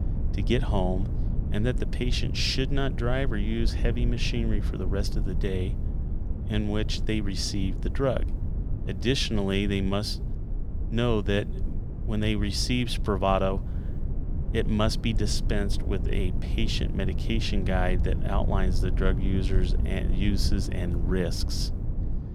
to get home and that the patient should not drive or use heavy machinery for the rest of the day in which they receive the drug. Additionally, they must know that when they receive spravato it must be dispensed with a patient medication guide that outlines the drug user's uses and risks